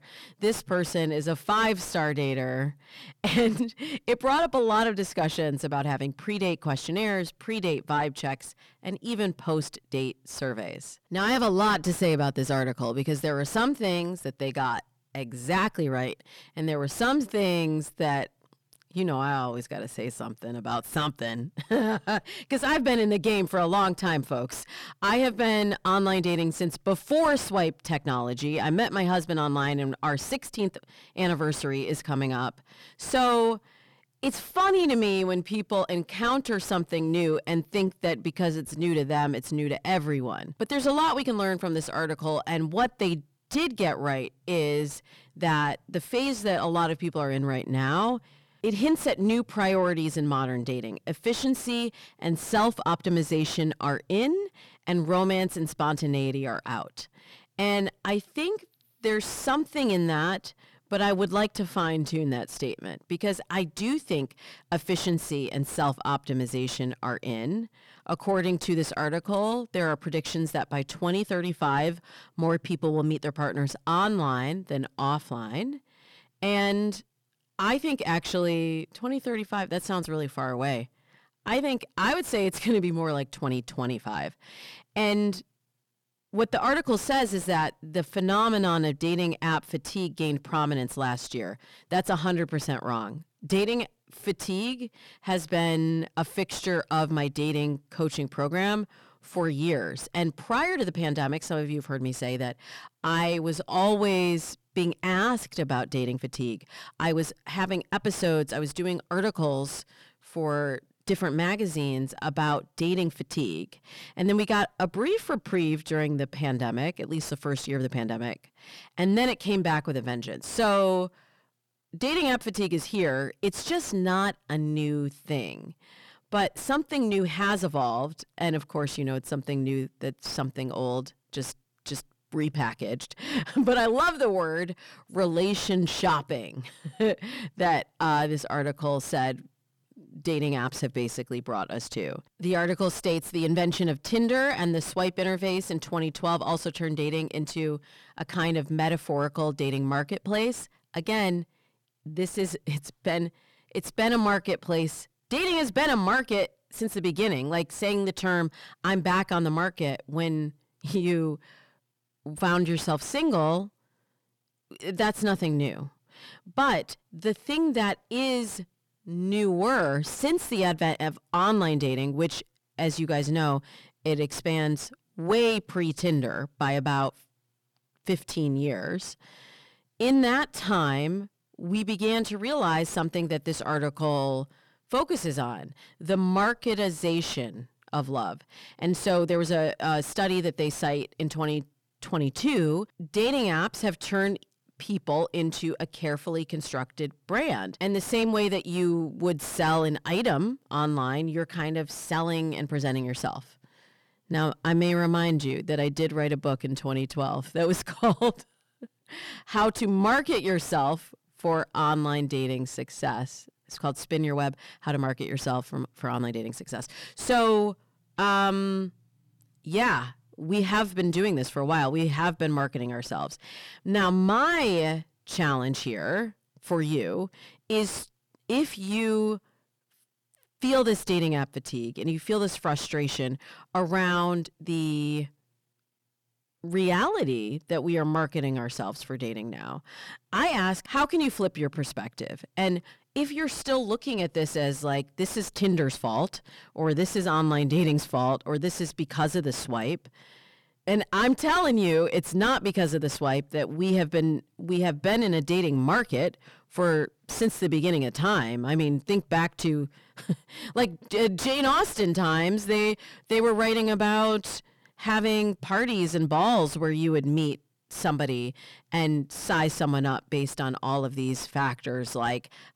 this person is a five star dater and it brought up a lot of discussions about having pre-date questionnaires predate vibe checks and even post-date surveys. now i have a lot to say about this article because there were some things that they got exactly right and there were some things that. You know, I always gotta say something about something. Cause I've been in the game for a long time, folks. I have been online dating since before swipe technology. I met my husband online and our 16th anniversary is coming up. So it's funny to me when people encounter something new and think that because it's new to them, it's new to everyone. But there's a lot we can learn from this article. And what they did get right is that the phase that a lot of people are in right now. It hints at new priorities in modern dating. Efficiency and self-optimization are in and romance and spontaneity are out. And I think there's something in that, but I would like to fine-tune that statement because I do think efficiency and self-optimization are in. According to this article, there are predictions that by 2035, more people will meet their partners online than offline. And I think actually 2035, that sounds really far away. I think I would say it's going to be more like 2025. And what the article says is that the phenomenon of dating app fatigue gained prominence last year. That's 100% wrong. Dating fatigue has been a fixture of my dating coaching program for years. And prior to the pandemic, some of you have heard me say that I was always. Being asked about dating fatigue. I was having episodes, I was doing articles for different magazines about dating fatigue. And then we got a brief reprieve during the pandemic, at least the first year of the pandemic. And then it came back with a vengeance. So dating app fatigue is here. It's just not a new thing. But something new has evolved. And of course, you know, it's something new that's something old, just, just repackaged but i love the word relation shopping that uh, this article said dating apps have basically brought us to the article states the invention of tinder and the swipe interface in 2012 also turned dating into a kind of metaphorical dating marketplace again this is it's been it's been a marketplace dating has been a market since the beginning like saying the term i'm back on the market when you Found yourself single, that's nothing new. But the thing that is newer since the advent of online dating, which, as you guys know, it expands way pre Tinder by about 15 years. In that time, we began to realize something that this article focuses on the marketization of love. And so there was a, a study that they cite in 2020. 22 dating apps have turned people into a carefully constructed brand and the same way that you would sell an item online you're kind of selling and presenting yourself now i may remind you that i did write a book in 2012 that was called how to market yourself for online dating success it's called spin your web how to market yourself for online dating success so um yeah we have been doing this for a while we have been marketing ourselves now my challenge here for you is if you feel this dating app fatigue and you feel this frustration around the reality that we are marketing ourselves for dating now i ask how can you flip your perspective and if you're still looking at this as like this is Tinder's fault or this is online dating's fault or this is because of the swipe and I'm telling you it's not because of the swipe that we have been we have been in a dating market for since the beginning of time. I mean, think back to like uh, Jane Austen times, they they were writing about having parties and balls where you would meet somebody and size someone up based on all of these factors like